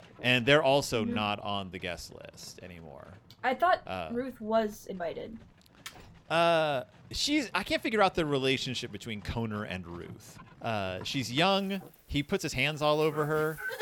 and they're also not on the guest list anymore I thought uh, Ruth was invited uh, she's I can't figure out the relationship between Conor and Ruth uh, she's young he puts his hands all over her